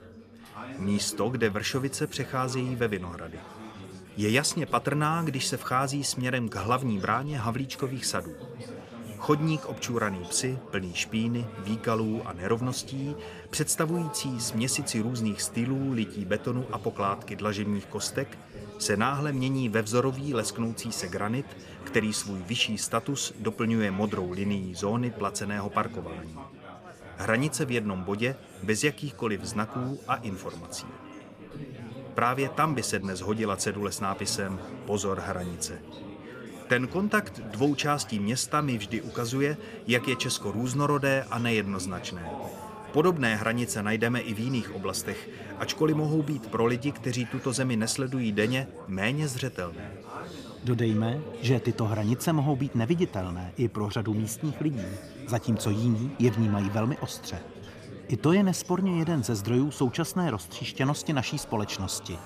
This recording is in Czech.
Místo, kde Vršovice přecházejí ve Vinohrady. Je jasně patrná, když se vchází směrem k hlavní bráně Havlíčkových sadů. Chodník občůraný psy, plný špíny, výkalů a nerovností, představující směsici různých stylů lití betonu a pokládky dlažebních kostek, se náhle mění ve vzorový lesknoucí se granit, který svůj vyšší status doplňuje modrou linií zóny placeného parkování. Hranice v jednom bodě, bez jakýchkoliv znaků a informací. Právě tam by se dnes hodila cedule s nápisem Pozor hranice. Ten kontakt dvou částí města mi vždy ukazuje, jak je Česko různorodé a nejednoznačné. Podobné hranice najdeme i v jiných oblastech, ačkoliv mohou být pro lidi, kteří tuto zemi nesledují denně, méně zřetelné. Dodejme, že tyto hranice mohou být neviditelné i pro řadu místních lidí, zatímco jiní je vnímají velmi ostře. I to je nesporně jeden ze zdrojů současné roztříštěnosti naší společnosti.